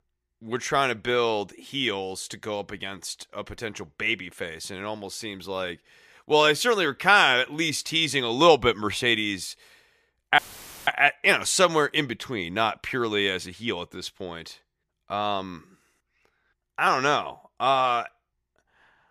we're trying to build heels to go up against a potential baby face and it almost seems like well they certainly are kind of at least teasing a little bit mercedes at, at, you know somewhere in between not purely as a heel at this point um i don't know